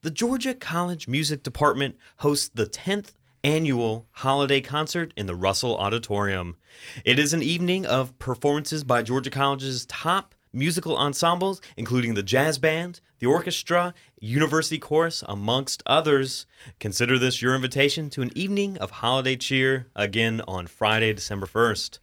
the Georgia College Music Department hosts the 10th annual Holiday Concert in the Russell Auditorium. It is an evening of performances by Georgia College's top musical ensembles, including the jazz band, the orchestra, university chorus, amongst others. Consider this your invitation to an evening of holiday cheer again on Friday, December 1st.